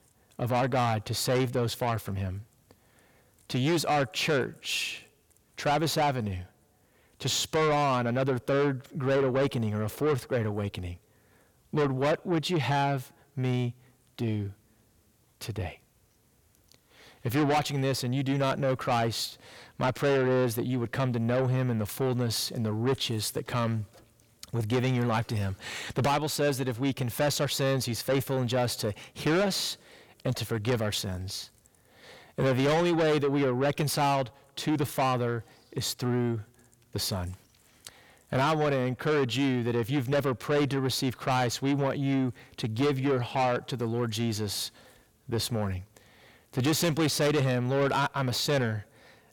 of our God to save those far from Him, to use our church, Travis Avenue, to spur on another third great awakening or a fourth great awakening. Lord, what would you have me do today? If you're watching this and you do not know Christ, my prayer is that you would come to know him in the fullness and the riches that come with giving your life to him. The Bible says that if we confess our sins, he's faithful and just to hear us and to forgive our sins. And that the only way that we are reconciled to the Father is through The Son. And I want to encourage you that if you've never prayed to receive Christ, we want you to give your heart to the Lord Jesus this morning. To just simply say to Him, Lord, I'm a sinner